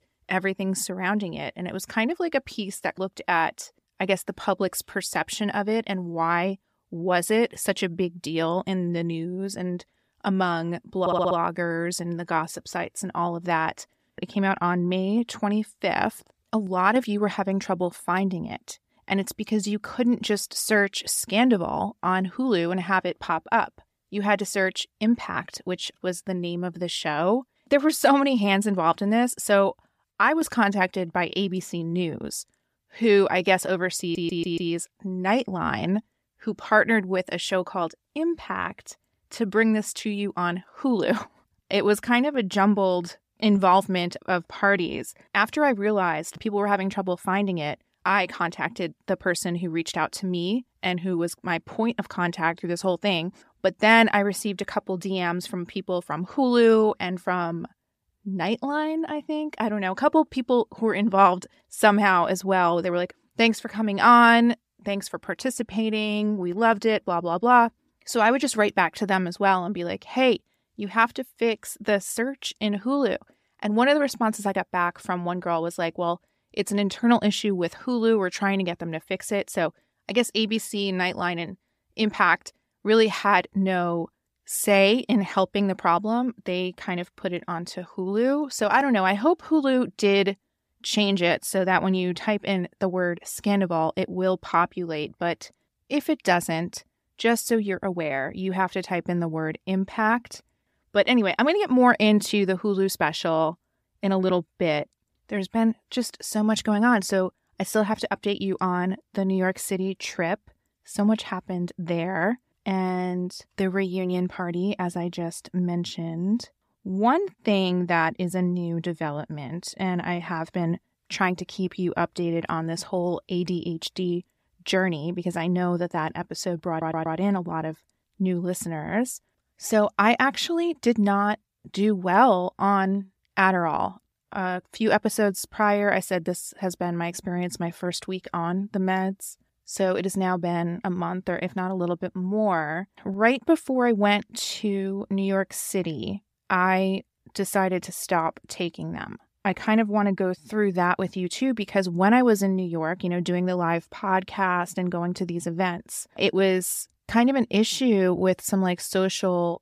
everything surrounding it and it was kind of like a piece that looked at i guess the public's perception of it and why was it such a big deal in the news and among bloggers and the gossip sites and all of that it came out on May 25th. A lot of you were having trouble finding it. And it's because you couldn't just search Scandival on Hulu and have it pop up. You had to search Impact, which was the name of the show. There were so many hands involved in this. So I was contacted by ABC News, who I guess oversees Nightline, who partnered with a show called Impact to bring this to you on Hulu. It was kind of a jumbled. Involvement of parties. After I realized people were having trouble finding it, I contacted the person who reached out to me and who was my point of contact through this whole thing. But then I received a couple DMs from people from Hulu and from Nightline, I think. I don't know, a couple people who were involved somehow as well. They were like, thanks for coming on. Thanks for participating. We loved it, blah, blah, blah. So I would just write back to them as well and be like, hey, you have to fix the search in Hulu. And one of the responses I got back from one girl was like, well, it's an internal issue with Hulu. We're trying to get them to fix it. So I guess ABC, Nightline, and Impact really had no say in helping the problem. They kind of put it onto Hulu. So I don't know. I hope Hulu did change it so that when you type in the word Scandibal, it will populate. But if it doesn't, just so you're aware, you have to type in the word Impact. But anyway, I'm going to get more into the Hulu special in a little bit. There's been just so much going on. So I still have to update you on the New York City trip. So much happened there and the reunion party, as I just mentioned. One thing that is a new development, and I have been trying to keep you updated on this whole ADHD journey because I know that that episode brought in a lot of new listeners. So, I actually did not do well on Adderall. A few episodes prior, I said this has been my experience, my first week on the meds. So, it has now been a month, or if not a little bit more. Right before I went to New York City, I decided to stop taking them. I kind of want to go through that with you too, because when I was in New York, you know, doing the live podcast and going to these events, it was. Kind of an issue with some like social